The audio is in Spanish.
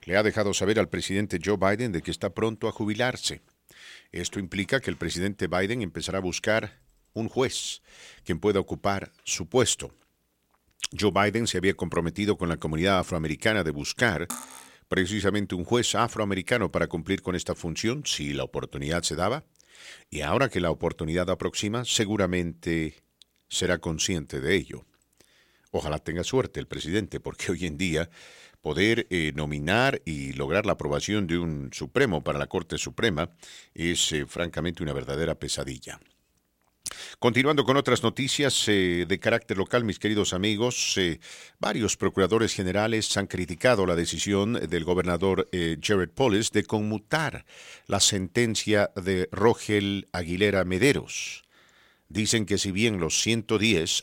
le ha dejado saber al presidente Joe Biden de que está pronto a jubilarse. Esto implica que el presidente Biden empezará a buscar un juez quien pueda ocupar su puesto. Joe Biden se había comprometido con la comunidad afroamericana de buscar precisamente un juez afroamericano para cumplir con esta función si la oportunidad se daba, y ahora que la oportunidad aproxima, seguramente será consciente de ello. Ojalá tenga suerte el presidente, porque hoy en día poder eh, nominar y lograr la aprobación de un supremo para la Corte Suprema es eh, francamente una verdadera pesadilla. Continuando con otras noticias eh, de carácter local, mis queridos amigos, eh, varios procuradores generales han criticado la decisión del gobernador eh, Jared Polis de conmutar la sentencia de Rogel Aguilera Mederos. Dicen que si bien los 110